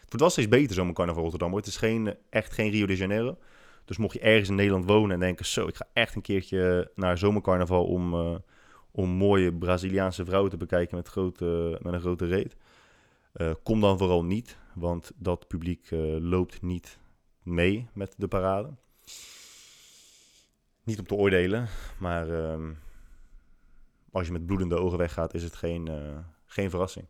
Het was steeds beter, zomercarnaval in Rotterdam hoor. Het is geen, echt geen Rio de Janeiro. Dus mocht je ergens in Nederland wonen en denken: zo, ik ga echt een keertje naar zomercarnaval. Om, uh, om mooie Braziliaanse vrouwen te bekijken met, grote, met een grote reet. Uh, kom dan vooral niet. Want dat publiek uh, loopt niet mee met de parade. Niet om te oordelen, maar uh, als je met bloedende ogen weggaat, is het geen, uh, geen verrassing.